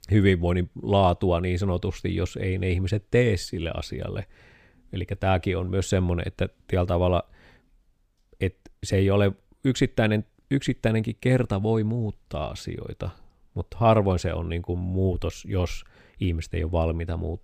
hyvinvoinnin laatua niin sanotusti, jos ei ne ihmiset tee sille asialle. Eli tämäkin on myös semmoinen, että, tavalla, että se ei ole yksittäinen yksittäinenkin kerta voi muuttaa asioita, mutta harvoin se on niin kuin muutos, jos ihmiset ei ole valmiita